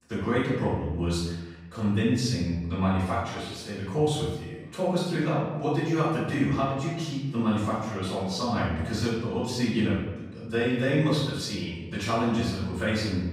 the greater problem was convincing the manufacturers to stay the course with you. Talk us through that. What did you have to do? How did you keep the manufacturers on the side? Because obviously, you know, they they must have seen the challenges that were facing,